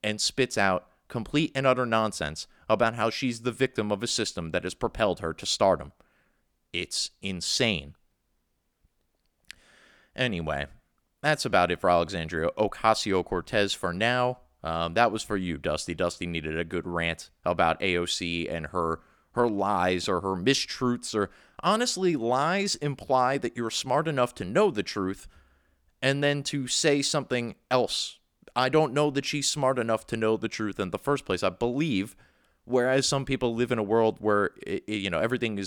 and spits out complete and utter nonsense about how she's the victim of a system that has propelled her to stardom. It's insane. Anyway, that's about it for Alexandria Ocasio Cortez for now. Um, that was for you, Dusty. Dusty needed a good rant about AOC and her her lies or her mistruths. Or honestly, lies imply that you're smart enough to know the truth, and then to say something else. I don't know that she's smart enough to know the truth in the first place. I believe. Whereas some people live in a world where it, you know everything